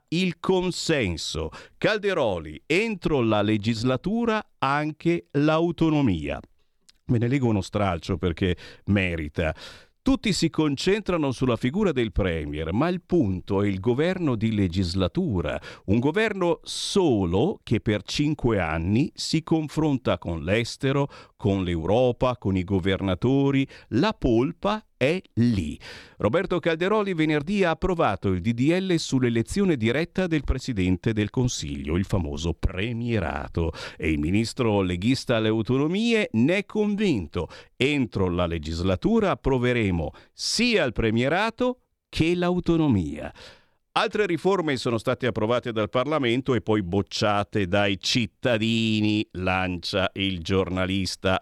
il consenso. Calderoli, entro la legislatura anche l'autonomia. Me ne leggo uno stralcio perché merita. Tutti si concentrano sulla figura del Premier, ma il punto è il governo di legislatura. Un governo solo che per cinque anni si confronta con l'estero, con l'Europa, con i governatori, la polpa... È lì. Roberto Calderoli venerdì ha approvato il DDL sull'elezione diretta del presidente del Consiglio, il famoso Premierato. E il ministro leghista alle Autonomie ne è convinto: entro la legislatura approveremo sia il Premierato che l'autonomia. Altre riforme sono state approvate dal Parlamento e poi bocciate dai cittadini, lancia il giornalista